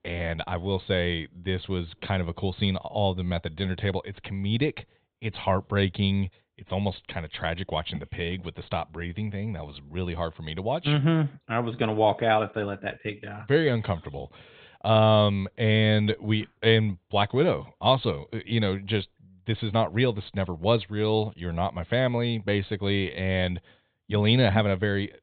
and i will say this was kind of a cool scene all of them at the dinner table it's comedic it's heartbreaking it's almost kind of tragic watching the pig with the stop breathing thing that was really hard for me to watch mm-hmm. i was going to walk out if they let that pig die very uncomfortable um, and we and black widow also you know just this is not real this never was real you're not my family basically and yelena having a very